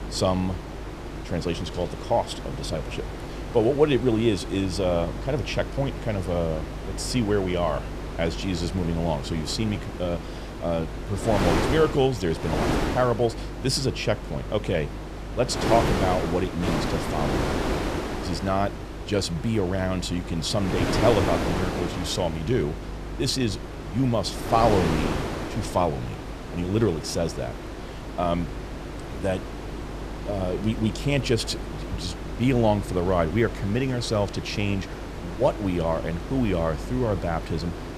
Some translations call it the cost of discipleship, but what what it really is is uh, kind of a checkpoint. Kind of a let's see where we are. As Jesus is moving along. So, you've seen me uh, uh, perform all these miracles. There's been a lot of parables. This is a checkpoint. Okay, let's talk about what it means to follow me. This is not just be around so you can someday tell about the miracles you saw me do. This is you must follow me to follow me. And he literally says that. Um, that uh, we, we can't just just be along for the ride. We are committing ourselves to change what we are and who we are through our baptism.